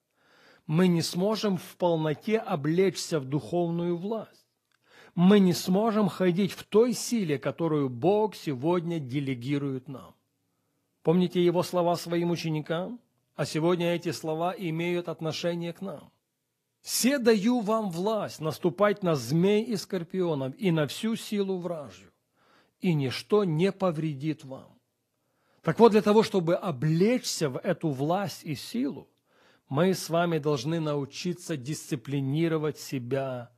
мы не сможем в полноте облечься в духовную власть. Мы не сможем ходить в той силе, которую Бог сегодня делегирует нам. Помните Его слова своим ученикам, а сегодня эти слова имеют отношение к нам. Все даю вам власть наступать на змей и скорпионов и на всю силу вражью, и ничто не повредит вам. Так вот, для того, чтобы облечься в эту власть и силу, мы с вами должны научиться дисциплинировать себя